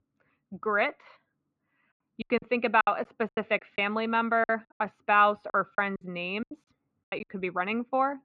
Grit. You can think about a specific family member, a spouse, or friends' names that you could be running for